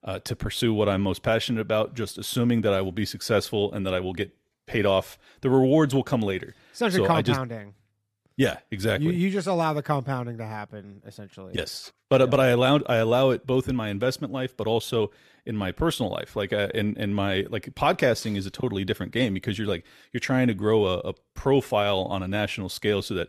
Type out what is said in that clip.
uh, to pursue what I'm most passionate about, just assuming that I will be successful and that I will get paid off. The rewards will come later. Such a so compounding yeah exactly you, you just allow the compounding to happen essentially yes but yeah. uh, but I, allowed, I allow it both in my investment life but also in my personal life like and my like podcasting is a totally different game because you're like you're trying to grow a, a profile on a national scale so that